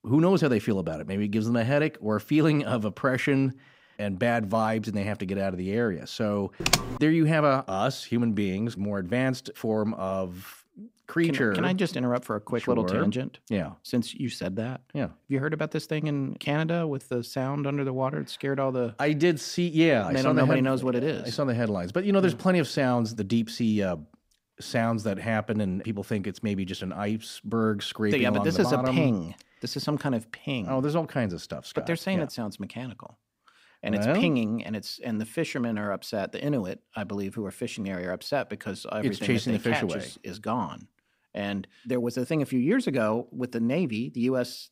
Who knows how they feel about it? Maybe it gives them a headache or a feeling of oppression and bad vibes, and they have to get out of the area. So there you have a us, human beings, more advanced form of creature. Can, can I just interrupt for a quick sure. little tangent? Yeah, since you said that. Yeah. Have you heard about this thing in Canada with the sound under the water? It scared all the. I did see. Yeah, I saw don't the know, head- nobody knows what it is. I saw the headlines, but you know, there's yeah. plenty of sounds the deep sea. Uh, Sounds that happen, and people think it's maybe just an iceberg scraping. Yeah, along but this the is bottom. a ping. This is some kind of ping. Oh, there's all kinds of stuff. Scott. But they're saying yeah. it sounds mechanical, and no. it's pinging, and, it's, and the fishermen are upset. The Inuit, I believe, who are fishing area are upset because everything it's chasing that they the catch is, is gone. And there was a thing a few years ago with the navy. The U.S.